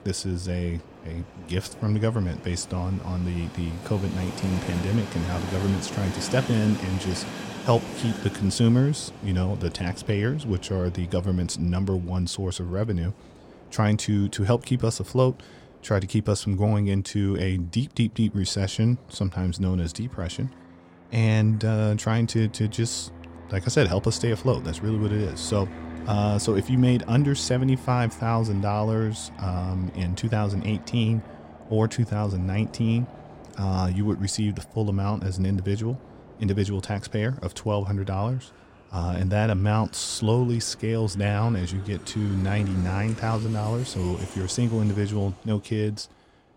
This is a, a gift from the government based on on the the COVID nineteen pandemic and how the government's trying to step in and just Help keep the consumers, you know, the taxpayers, which are the government's number one source of revenue, trying to to help keep us afloat, try to keep us from going into a deep, deep, deep recession, sometimes known as depression, and uh, trying to to just, like I said, help us stay afloat. That's really what it is. So, uh, so if you made under seventy five thousand um, dollars in two thousand eighteen or two thousand nineteen, uh, you would receive the full amount as an individual. Individual taxpayer of $1,200. Uh, and that amount slowly scales down as you get to $99,000. So if you're a single individual, no kids,